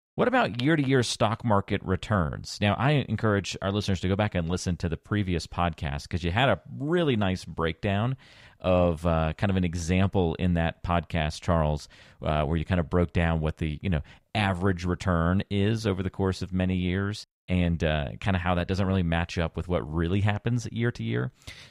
What about year-to-year stock market returns? Now, I encourage our listeners to go back and listen to the previous podcast because you had a really nice breakdown of uh, kind of an example in that podcast, Charles, uh, where you kind of broke down what the you know average return is over the course of many years and uh, kind of how that doesn't really match up with what really happens year to year.